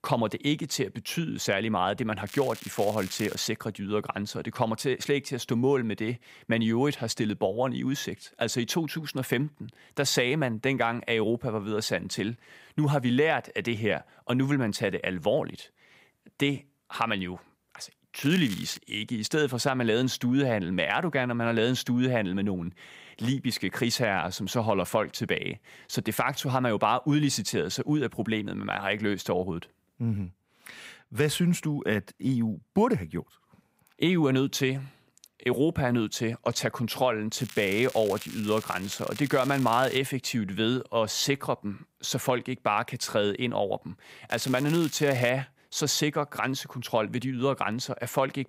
kommer det ikke til at betyde særlig meget, det man har gjort i forhold til at sikre de ydre grænser. Det kommer slet ikke til at stå mål med det, man i øvrigt har stillet borgerne i udsigt. Altså i 2015, der sagde man dengang, at Europa var videre sandt til. Nu har vi lært af det her, og nu vil man tage det alvorligt. Det har man jo. Altså tydeligvis ikke. I stedet for så har man lavet en studiehandel med Erdogan, og man har lavet en studehandel med nogle libiske krigsherrer, som så holder folk tilbage. Så de facto har man jo bare udliciteret sig ud af problemet, men man har ikke løst det overhovedet. Mm-hmm. Hvad synes du, at EU burde have gjort? EU er nødt til. Europa er nødt til at tage kontrollen tilbage over de ydre grænser. Og det gør man meget effektivt ved at sikre dem, så folk ikke bare kan træde ind over dem. Altså man er nødt til at have så sikker grænsekontrol ved de ydre grænser, at folk